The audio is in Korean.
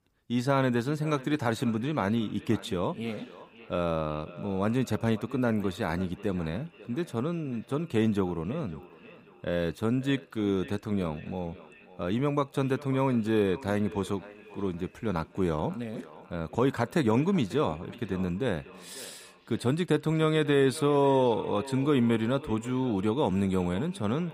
이 사안에 대해서 는 생각들이 다르신 분들이 많이 있겠죠. 예. 어, 뭐 완전히 재판이 또 끝난 것이 아니기 때문에. 근데 저는 전 개인적으로는 전직 그 대통령 뭐어 이명박 전 대통령은 이제 다행히 보석으로 이제 풀려났고요. 네. 거의 가택 연금이죠. 이렇게 됐는데 그 전직 대통령에 대해서 증거 인멸이나 도주 우려가 없는 경우에는 저는